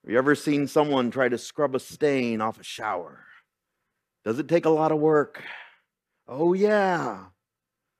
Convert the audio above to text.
you ever seen someone try to scrub a stain off a shower? Does it take a lot of work? Oh yeah.